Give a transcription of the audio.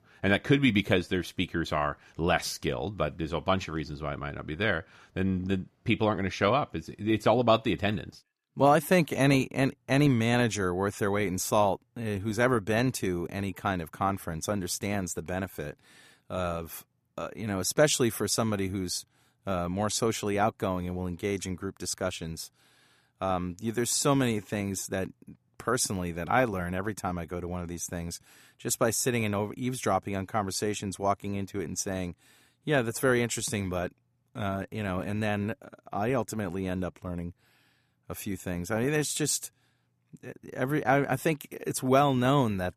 and that could be because their speakers are less skilled, but there's a bunch of reasons why it might not be there, then the people aren't going to show up. It's, it's all about the attendance. Well, I think any any manager worth their weight in salt who's ever been to any kind of conference understands the benefit of uh, you know, especially for somebody who's uh, more socially outgoing and will engage in group discussions. Um, you, there's so many things that. Personally, that I learn every time I go to one of these things, just by sitting and eavesdropping on conversations, walking into it and saying, "Yeah, that's very interesting," but uh, you know, and then I ultimately end up learning a few things. I mean, it's just every. I I think it's well known that